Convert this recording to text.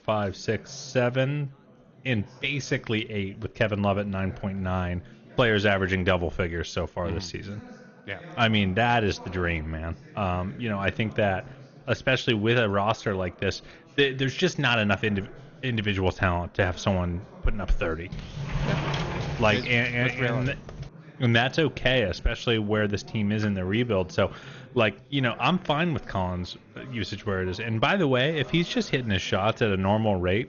five, six, seven, and basically eight with Kevin Love at nine point nine. Players averaging double figures so far Mm. this season. Yeah, I mean that is the dream, man. Um, You know, I think that especially with a roster like this, there's just not enough individual talent to have someone putting up thirty. Yeah, like and and and, and that's okay, especially where this team is in the rebuild. So, like, you know, I'm fine with Collins' usage where it is. And by the way, if he's just hitting his shots at a normal